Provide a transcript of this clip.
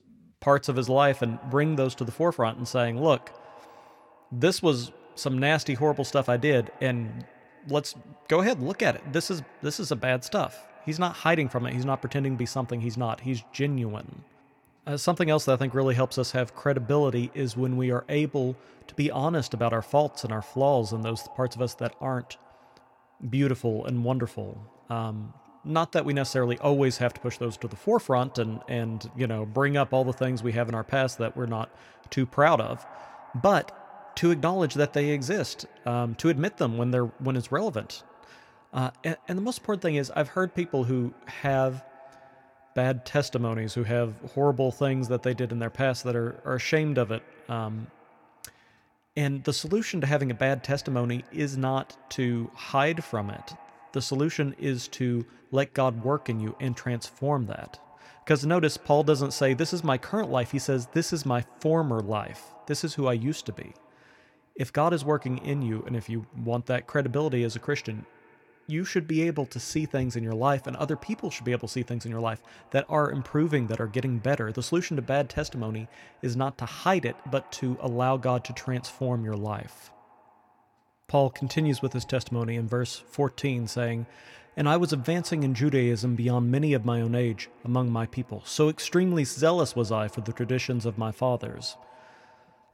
parts of his life and bring those to the forefront and saying, "Look, this was some nasty horrible stuff I did and let's go ahead and look at it. This is this is a bad stuff. He's not hiding from it. He's not pretending to be something he's not. He's genuine." Uh, something else that I think really helps us have credibility is when we are able to be honest about our faults and our flaws and those parts of us that aren't beautiful and wonderful. Um not that we necessarily always have to push those to the forefront and and you know bring up all the things we have in our past that we're not too proud of, but to acknowledge that they exist, um, to admit them when they're when it's relevant, uh, and the most important thing is I've heard people who have bad testimonies, who have horrible things that they did in their past that are, are ashamed of it, um, and the solution to having a bad testimony is not to hide from it. The solution is to let God work in you and transform that. Because notice, Paul doesn't say, This is my current life. He says, This is my former life. This is who I used to be. If God is working in you, and if you want that credibility as a Christian, you should be able to see things in your life, and other people should be able to see things in your life that are improving, that are getting better. The solution to bad testimony is not to hide it, but to allow God to transform your life. Paul continues with his testimony in verse 14, saying, And I was advancing in Judaism beyond many of my own age among my people, so extremely zealous was I for the traditions of my fathers.